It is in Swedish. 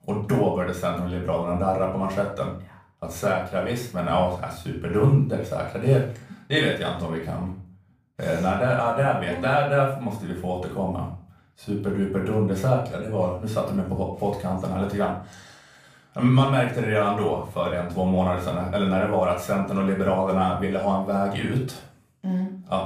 Och då började Centern och Liberalerna darra på manschetten. Att säkra visst, men ja, superdunder-säkra, det, det vet jag inte om vi kan. Eh, nej, där, ja, där, vet, där, där måste vi få återkomma. superduper dundersäkra, det var... nu satte de mig på pottkanten här lite grann. Man märkte det redan då, för en två månader sedan, eller när det var att Centern och Liberalerna ville ha en väg ut. Mm.